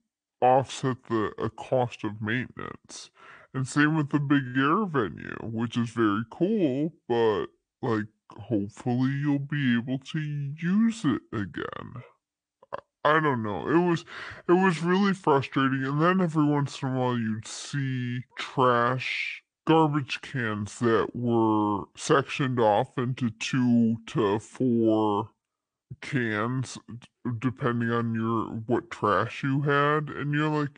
offset the a cost of maintenance? And same with the big air venue, which is very cool, but like, hopefully, you'll be able to use it again. I don't know. It was, it was really frustrating. And then every once in a while, you'd see trash garbage cans that were sectioned off into two to four cans, depending on your what trash you had. And you're